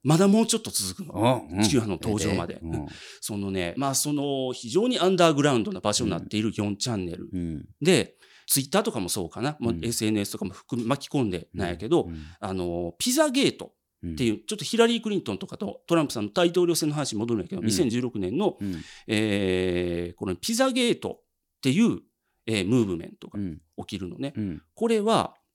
まだもうちょっと続くの。中球の登場まで、ええ。そのね、まあその非常にアンダーグラウンドな場所になっている4チャンネル、うんうん、で、ツイッターとかもそうかな、うんまあ、SNS とかも含め巻き込んでなんやけど、うんうんあの、ピザゲートっていう、うん、ちょっとヒラリー・クリントンとかとトランプさんの大統領選の話に戻るんやけど、2016年の、うんうんえー、このピザゲートっていう、えー、ムーブメントが起きるのね。うんうん、これは、